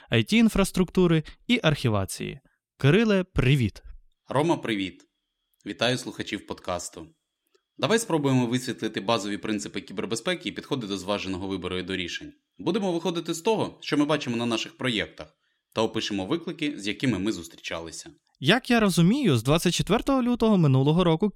it інфраструктури і архівації. Кириле, привіт. Рома привіт. Вітаю слухачів подкасту. Давай спробуємо висвітлити базові принципи кібербезпеки і підходи до зваженого вибору і до рішень. Будемо виходити з того, що ми бачимо на наших проєктах, та опишемо виклики, з якими ми зустрічалися. Як я розумію, з 24 лютого минулого року